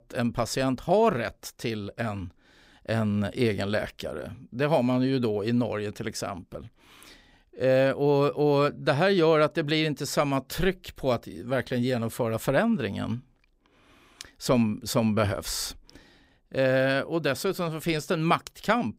en patient har rätt till en, en egen läkare. Det har man ju då i Norge till exempel. Och, och det här gör att det blir inte samma tryck på att verkligen genomföra förändringen som, som behövs. Eh, och dessutom så finns det en maktkamp